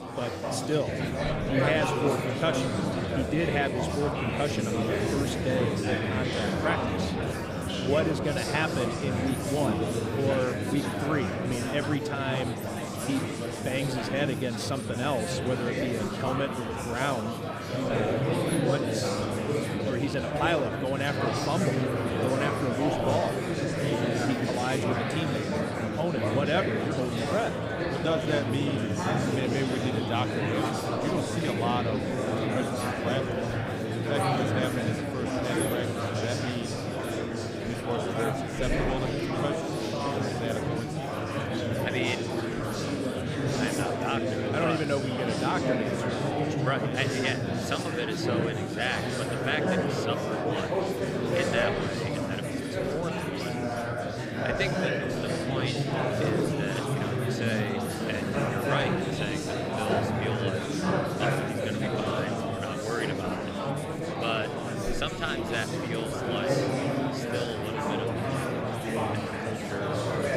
but still he right. has four concussions. He did have his fourth concussion on the first day of full contact practice. What is going to happen in week one or week three? I mean, every time he bangs his head against something else, whether it be a helmet or the ground, uh, what's or he's in a pileup going after a fumble, going after a loose ball, and he collides with a teammate or an opponent, whatever, you're holding your breath. Well, does that mean? I mean, maybe we'd need a doctor to answer this, but you don't see a lot of concussions in practice. The fact that this happened in the first pad of practice, does that mean? Mitch Morris is very susceptible to concussions, or is that a coincidence? I mean, I am not a doctor. I don't but, even know if we can get a doctor to answer that question. Right. right? I, yeah. Some of it is so inexact, but the fact that he suffered one in that way and that it was his fourth one, I think the, the point is that, you know, you say, and you're right in saying that the Bills feel like, oh, he's going to be fine. We're not worried about it. But sometimes that feels like, still a little bit of that that culture